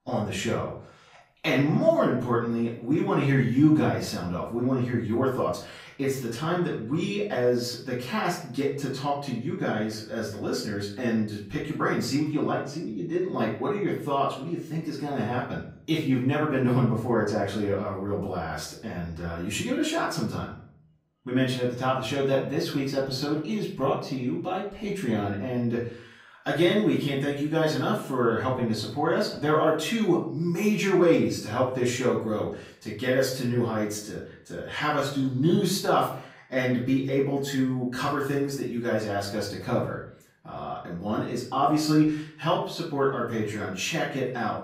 on the show, and more importantly, we want to hear you guys sound off. We want to hear your thoughts. It's the time that we, as the cast, get to talk to you guys as the listeners and pick your brain, see what you liked, see what you didn't like, what are your thoughts, what do you think is going to happen. If you've never been to one before, it's actually a, a real blast, and uh, you should give it a shot sometime. We mentioned at the top of the show that this week's episode is brought to you by Patreon. And again, we can't thank you guys enough for helping to support us. There are two major ways to help this show grow, to get us to new heights, to, to have us do new stuff and be able to cover things that you guys ask us to cover. Uh, and one is obviously help support our Patreon. Check it out.